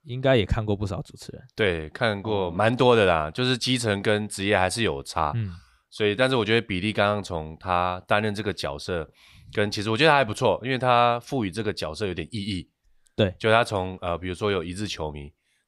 应该也看过不少主持人。对，看过、嗯、蛮多的啦。就是基层跟职业还是有差，嗯。所以，但是我觉得比利刚刚从他担任这个角色，跟其实我觉得还,还不错，因为他赋予这个角色有点意义。对，就他从呃，比如说有一日球迷